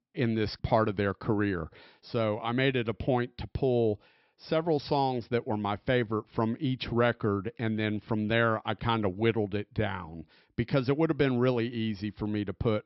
In this part of their career. So I made it a point to pull several songs that were my favorite from each record. And then from there, I kind of whittled it down because it would have been really easy for me to put